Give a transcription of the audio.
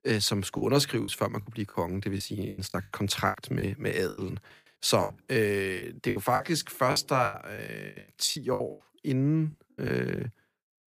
øh, som skulle underskrives, før man kunne blive konge. Det vil sige en slags kontrakt med med adelen. Så øh, det er jo faktisk først der øh, 10 år, inden